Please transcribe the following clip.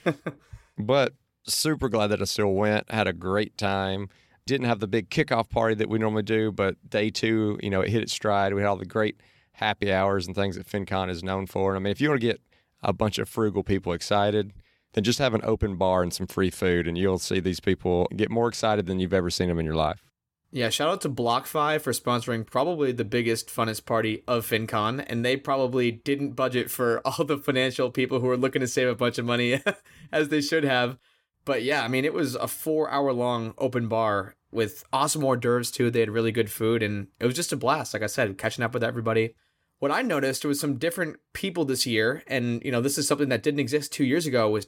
but super glad that I still went. Had a great time. Didn't have the big kickoff party that we normally do, but day two, you know, it hit its stride. We had all the great happy hours and things that FinCon is known for. And I mean, if you want to get a bunch of frugal people excited, then just have an open bar and some free food, and you'll see these people get more excited than you've ever seen them in your life. Yeah, shout out to BlockFi for sponsoring probably the biggest, funnest party of FinCon, and they probably didn't budget for all the financial people who are looking to save a bunch of money, as they should have. But yeah, I mean, it was a four-hour-long open bar with awesome hors d'oeuvres too. They had really good food, and it was just a blast. Like I said, catching up with everybody. What I noticed there was some different people this year, and you know, this is something that didn't exist two years ago was